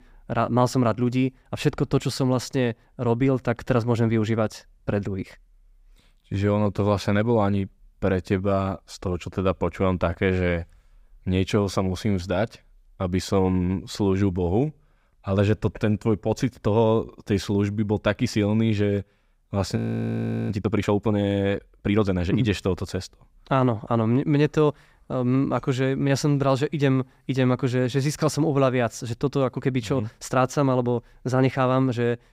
mal som rád ľudí a všetko to, čo som vlastne robil, tak teraz môžem využívať pre druhých. Čiže ono to vlastne nebolo ani pre teba z toho, čo teda počúvam také, že niečo sa musím vzdať, aby som slúžil Bohu, ale že to, ten tvoj pocit toho, tej služby, bol taký silný, že vlastne ti to prišlo úplne prírodzené, že ideš mm-hmm. touto cestou. Áno, áno. Mne, mne to... Um, akože ja som bral, že idem, idem akože, že získal som oveľa viac, že toto ako keby čo mm. strácam alebo zanechávam, že,